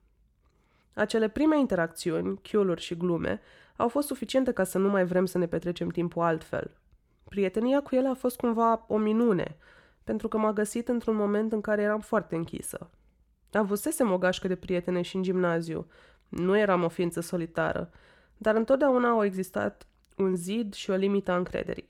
Acele prime interacțiuni, chiuluri și glume, au fost suficiente ca să nu mai vrem să ne petrecem timpul altfel. Prietenia cu el a fost cumva o minune, pentru că m-a găsit într-un moment în care eram foarte închisă. Avusesem o gașcă de prietene și în gimnaziu, nu eram o ființă solitară, dar întotdeauna au existat un zid și o limită a încrederii.